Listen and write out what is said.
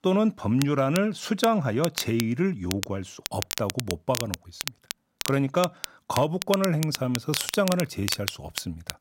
법률안을 수정하여 제의를 요구할 수 없다고 못 박아 놓고 있습니다. 그러니까 거부권을 행사하면서 수정안을 제시할 수 없습니다.